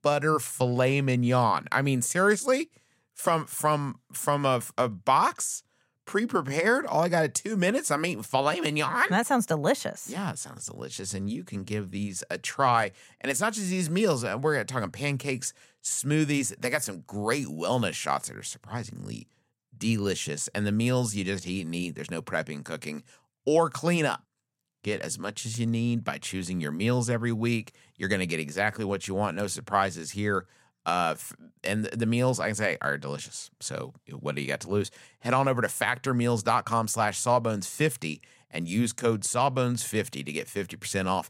butter filet mignon. I mean seriously from from from a, a box Pre-prepared, all I got it two minutes. I'm eating filet mignon. That sounds delicious. Yeah, it sounds delicious. And you can give these a try. And it's not just these meals, we're talking pancakes, smoothies. They got some great wellness shots that are surprisingly delicious. And the meals you just eat and eat, there's no prepping, cooking, or cleanup. Get as much as you need by choosing your meals every week. You're gonna get exactly what you want. No surprises here uh and the meals i can say are delicious so what do you got to lose head on over to factormeals.com slash sawbones50 and use code sawbones50 to get 50% off